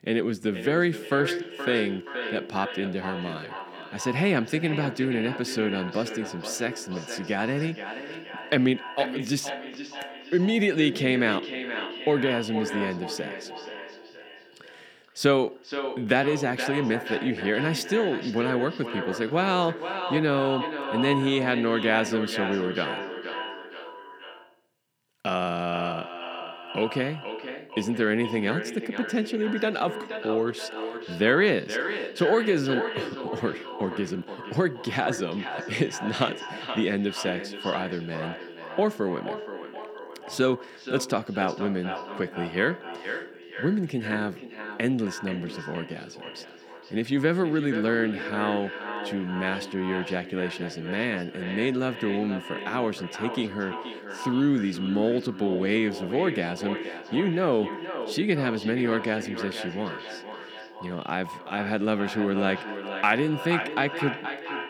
and it was the very first thing that popped into her mind. I said, Hey, I'm thinking about doing an episode on busting some sex myths. You got any? I mean, just immediately came out orgasm is the end of sex so that is actually a myth that you hear and i still when i work with people say like, well you know and then he had an orgasm so we were done uh, okay isn't there anything else that could potentially be done of course there is so orgasm or, orgasm orgasm is not the end of sex for either men or for women so let's talk about women quickly here. Women can have endless numbers of orgasms. and if you've ever really learned how to master your ejaculation as a man and made love to a woman for hours and taking her through these multiple waves of orgasm, you know she can have as many orgasms as she wants. you know've I've had lovers who were like, "I didn't think I could